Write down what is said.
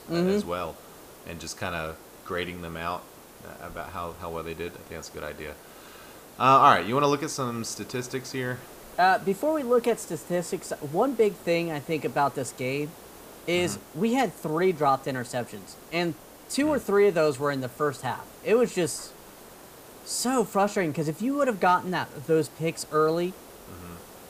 mm-hmm. as well, and just kind of grading them out about how, how well they did. I think that's a good idea. Uh, all right. You want to look at some statistics here? Uh, before we look at statistics, one big thing I think about this game is mm-hmm. we had three dropped interceptions, and two mm-hmm. or three of those were in the first half. It was just so frustrating because if you would have gotten that, those picks early,